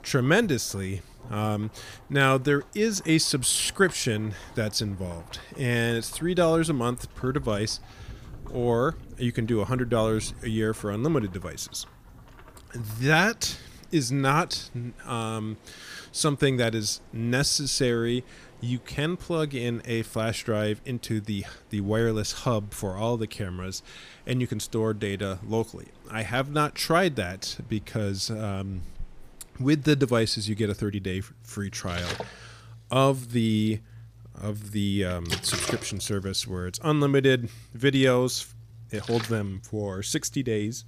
tremendously. Um, now there is a subscription that's involved, and it's three dollars a month per device or you can do $100 a year for unlimited devices that is not um, something that is necessary you can plug in a flash drive into the, the wireless hub for all the cameras and you can store data locally i have not tried that because um, with the devices you get a 30-day free trial of the of the um, subscription service where it's unlimited videos it holds them for 60 days